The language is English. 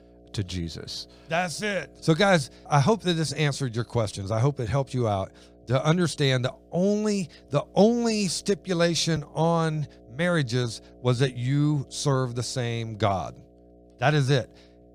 to Jesus. That's it. So, guys, I hope that this answered your questions. I hope it helped you out to understand the only, the only stipulation on marriages was that you serve the same God. That is it.